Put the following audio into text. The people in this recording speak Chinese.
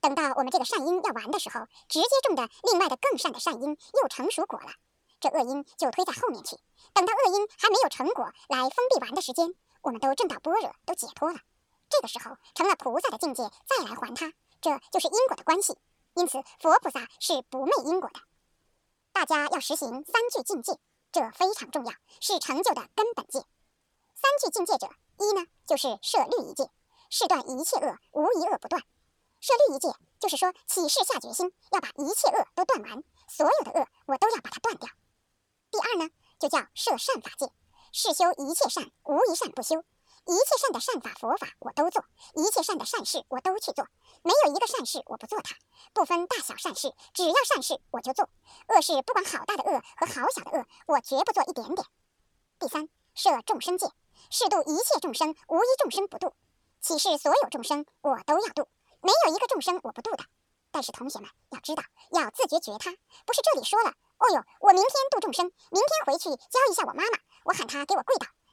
等到我们这个善因要完的时候，直接种的另外的更善的善因又成熟果了，这恶因就推在后面去。等到恶因还没有成果来封闭完的时间，我们都证到般若，都解脱了。这个时候成了菩萨的境界，再来还他，这就是因果的关系。因此，佛菩萨是不昧因果的。大家要实行三聚境界，这非常重要，是成就的根本界。三聚境界者，一呢就是摄律一戒，是断一切恶，无一恶不断。摄律一戒就是说，起誓下决心要把一切恶都断完，所有的恶我都要把它断掉。第二呢，就叫摄善法戒。是修一切善，无一善不修；一切善的善法、佛法，我都做；一切善的善事，我都去做。没有一个善事我不做它，它不分大小善事，只要善事我就做。恶事不管好大的恶和好小的恶，我绝不做一点点。第三，设众生界，是度一切众生，无一众生不度。岂是所有众生我都要度？没有一个众生我不度的。但是同学们要知道，要自觉觉他，不是这里说了。哦呦，我明天度众生，明天回去教一下我妈妈，我喊她给我跪倒